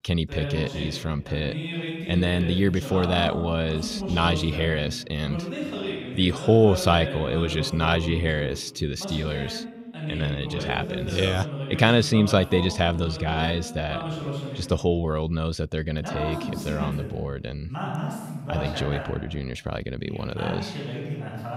Kenny Pickett. He's from Pitt. And then the year before that was Najee Harris and the whole cycle, it was just Najee Harris to the Steelers. And then it just happened. Yeah. So it kind of seems like they just have those guys that just the whole world knows that they're gonna take if they're on the board. And I think Joey Porter Jr. is probably gonna be one of those.